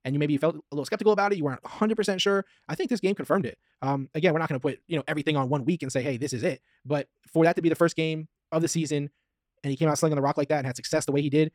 and you maybe felt a little skeptical about it, you weren't hundred percent sure. I think this game confirmed it. Um, again, we're not going to put you know everything on one week and say, hey, this is it. But for that to be the first game of the season, and he came out slinging the rock like that and had success the way he did,